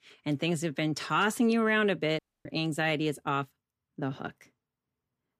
and things have been tossing you around a bit your anxiety is off the hook